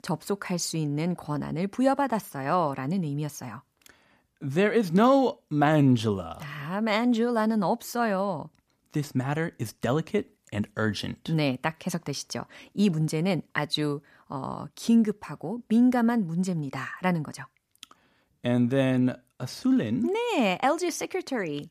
접속할 수 있는 권한을 부여받았어요.라는 의미였어요. There is no Mandula. 아, Mandula는 없어요. This matter is delicate and urgent. 네, 딱 해석되시죠. 이 문제는 아주 어, 긴급하고 민감한 문제입니다.라는 거죠. And then. A Sulin. Ne, 네, LG secretary.